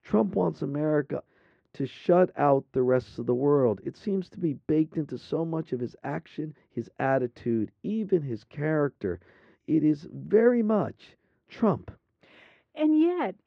Trump wants America to shut out the rest of the world. It seems to be baked into so much of his action, his attitude, even his character. It is very much Trump. And yet,